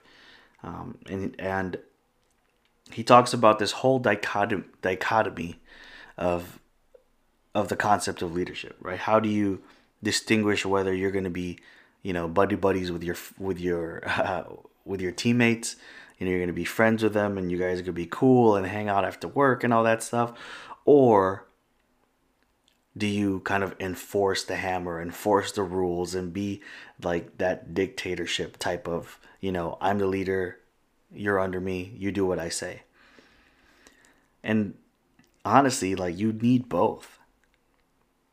Um, and, and, he talks about this whole dichotomy of, of the concept of leadership, right? How do you distinguish whether you're going to be you know buddy buddies with your with your, uh, with your teammates, know you're gonna be friends with them and you guys are gonna be cool and hang out after work and all that stuff? Or do you kind of enforce the hammer, enforce the rules and be like that dictatorship type of, you know, I'm the leader you're under me, you do what i say. And honestly, like you need both.